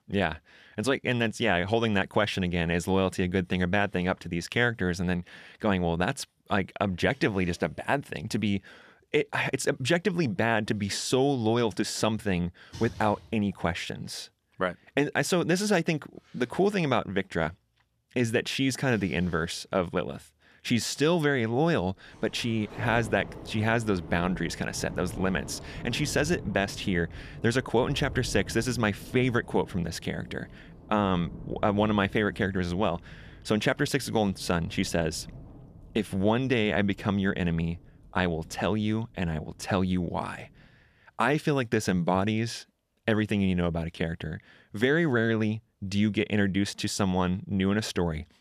Yeah. It's like, and that's yeah, holding that question again, is loyalty a good thing or bad thing up to these characters, and then going, well, that's like objectively just a bad thing to be it, it's objectively bad to be so loyal to something without any questions. Right. And so this is I think the cool thing about Victra is that she's kind of the inverse of Lilith. She's still very loyal, but she has that she has those boundaries kind of set, those limits. And she says it best here. There's a quote in chapter six. This is my favorite quote from this character. Um one of my favorite characters as well. So in chapter six of Golden Sun, she says if one day I become your enemy, I will tell you and I will tell you why. I feel like this embodies everything you know about a character. Very rarely do you get introduced to someone new in a story